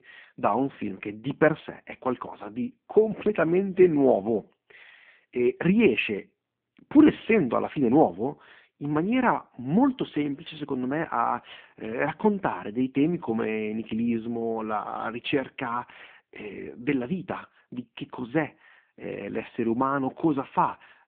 da un film che di per sé è qualcosa di completamente nuovo e riesce pur essendo alla fine nuovo, in maniera molto semplice, secondo me, a eh, raccontare dei temi come nichilismo, la ricerca eh, della vita, di che cos'è L'essere umano, cosa fa